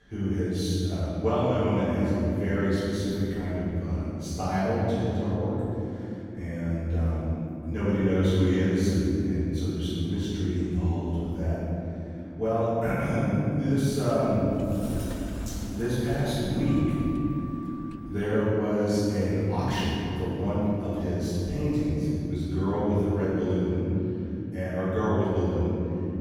who has uh, well known and has a very specific kind of uh, style to his artwork, and. um, nobody knows who he is and, and so there's some mystery involved with that. Well, this um, this past week, there was a, an auction for one of his paintings. It was girl with the red balloon uh, or Girl with balloon